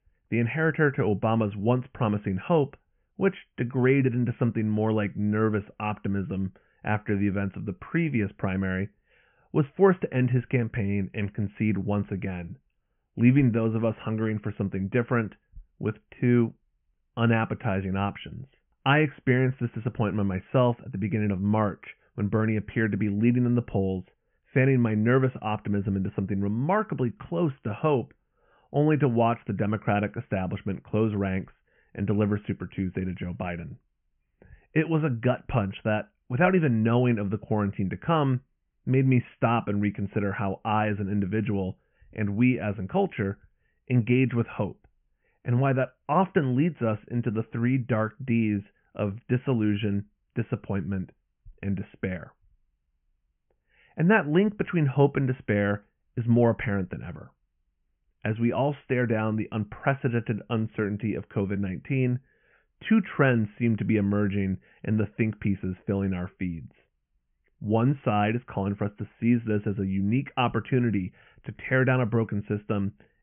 the inheritor to Obama's once promising hope, which degraded into something more like nervous optimism after the events of the previous primary, was forced to end his campaign and concede once again, leaving those of us hungering for something different with two unappetizing options. I experienced this disappointment myself at the beginning of March when Bernie appeared to be leading in the polls, fanning my nervous optimism into something remarkably close to hope, only to watch the Democratic establishment close ranks. And deliver Super Tuesday to Joe Biden. It was a gut punch that, without even knowing of the quarantine to come, made me stop and reconsider how I, as an individual, and we, as in culture, engage with hope, and why that often leads us into the three dark Ds of disillusion, disappointment, and despair. And that link between hope and despair is more apparent than ever. As we all stare down the unprecedented uncertainty of COVID 19, two trends seem to be emerging in the think pieces filling our feeds. One side is calling for us to seize this as a unique opportunity to tear down a broken system